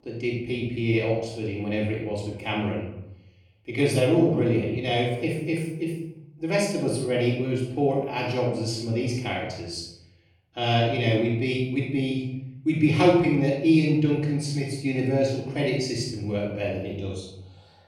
that did PPE at Oxford in whenever it was with Cameron, because they're all brilliant. You know, if if if, if the rest of us were any we were as poor at our jobs as some of these characters, uh, you know, we'd be we'd be. We'd be hoping that Ian Duncan Smith's universal credit system worked better than it does.